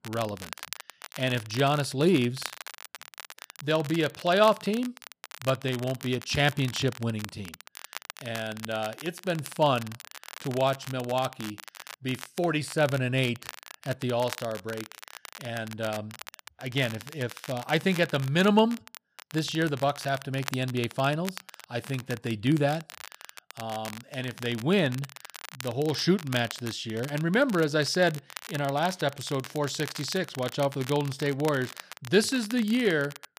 relevant. And if Giannis leaves, they'll be a playoff team, but they won't be a championship-winning team. And uh, it's been fun to watch Milwaukee be forty-seven and eight at the All-Star break. And um, again, if if uh, I think at the minimum this year the Bucks have to make the NBA Finals, I think that they do that. Um, and if they win the whole shooting match this year and remember as i said in our last episode 466 watch out for the golden state warriors this is the year